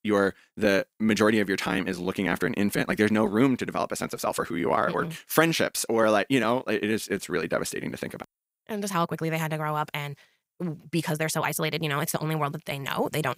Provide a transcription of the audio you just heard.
you're the majority of your time is looking after an infant. Like there's no room to develop a sense of self or who you are or mm-hmm. friendships or like, you know, it is, it's really devastating to think about. And just how quickly they had to grow up. And because they're so isolated, you know, it's the only world that they know. They